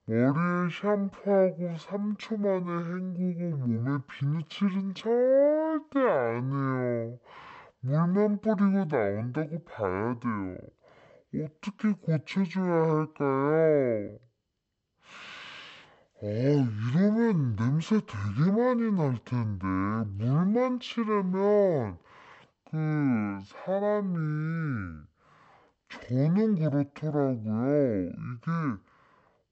머리에 샴푸하고 3초 만에 헹구고 몸에 비누칠은 절대 안 해요. 물만 뿌리고 나온다고 봐야 돼요. 어떻게 고쳐줘야 할까요? 아, 이러면 냄새 되게 많이 날 텐데. 물만 치하면 그, 사람이, 저는 그렇더라고요. 이게,